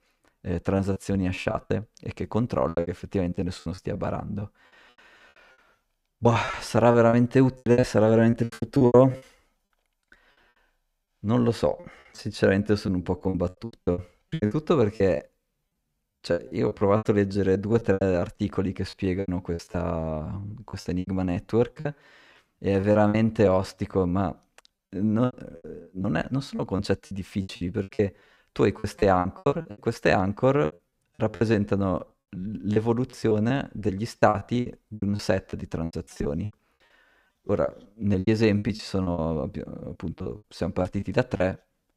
eh, transazioni asciate e che controlla che effettivamente nessuno stia barando. Boh, sarà veramente utile? Sarà veramente il futuro? Non lo so. Sinceramente sono un po' combattuto. Prima di tutto perché, cioè, io ho provato a leggere due o tre articoli che spiegano questa, questa Enigma network e è veramente ostico, ma. Non, è, non sono concetti difficili perché tu hai queste anchor e queste anchor rappresentano l'evoluzione degli stati di un set di transazioni. Ora, negli esempi ci sono, appunto, siamo partiti da tre: